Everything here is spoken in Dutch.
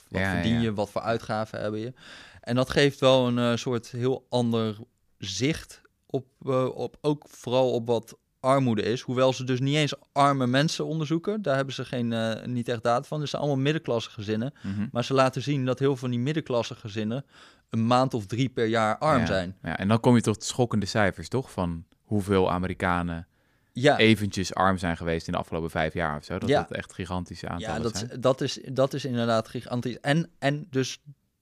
Wat ja, verdien ja, ja. je, wat voor uitgaven heb je? En dat geeft wel een uh, soort heel ander zicht op, uh, op ook vooral op wat armoede is. Hoewel ze dus niet eens arme mensen onderzoeken, daar hebben ze geen, uh, niet echt data van. Het dat zijn allemaal middenklasse gezinnen. Mm-hmm. Maar ze laten zien dat heel veel van die middenklasse gezinnen. Een maand of drie per jaar arm ja, zijn. Ja, en dan kom je tot schokkende cijfers, toch? Van hoeveel Amerikanen ja. eventjes arm zijn geweest in de afgelopen vijf jaar of zo. Dat, ja. dat, echt gigantische aantallen ja, dat, dat is echt gigantisch zijn. Ja, dat is inderdaad gigantisch. En, en dus